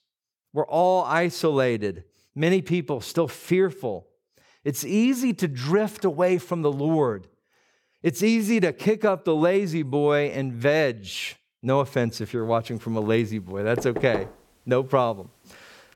we're all isolated. many people still fearful. it's easy to drift away from the lord. it's easy to kick up the lazy boy and veg. no offense if you're watching from a lazy boy. that's okay. no problem.